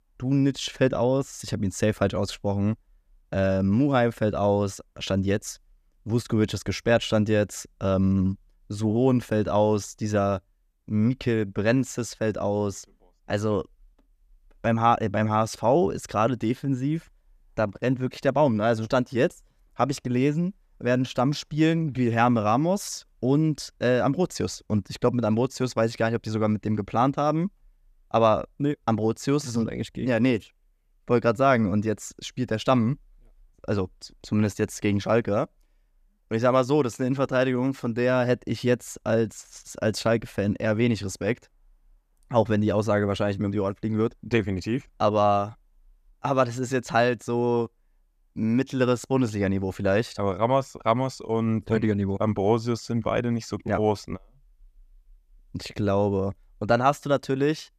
Dunitsch fällt aus, ich habe ihn safe falsch ausgesprochen, äh, Muheim fällt aus, stand jetzt. Vuskovic ist gesperrt, stand jetzt. Ähm, Suroen fällt aus. Dieser Mikel Brenzes fällt aus. Also beim, H- äh, beim HSV ist gerade defensiv da brennt wirklich der Baum. Also stand jetzt habe ich gelesen werden Stamm spielen wie Ramos und äh, ambrotius Und ich glaube mit Ambrotius weiß ich gar nicht ob die sogar mit dem geplant haben. Aber nee, Ambrotius ist eigentlich eigentlich Ja nee wollte gerade sagen und jetzt spielt der Stamm also z- zumindest jetzt gegen Schalke. Ich sage mal so, das ist eine Innenverteidigung, von der hätte ich jetzt als, als Schalke-Fan eher wenig Respekt. Auch wenn die Aussage wahrscheinlich mir um die Ohren fliegen wird. Definitiv. Aber, aber das ist jetzt halt so mittleres Bundesliga-Niveau vielleicht. Aber Ramos, Ramos und Ambrosius sind beide nicht so groß. Ja. Ne? Ich glaube. Und dann hast du natürlich